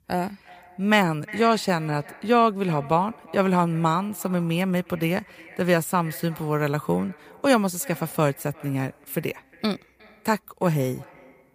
äh. men jag känner att jag vill ha barn. Jag vill ha en man som är med mig på det där vi har samsyn på vår relation och jag måste skaffa förutsättningar för det. Mm. Tack och hej.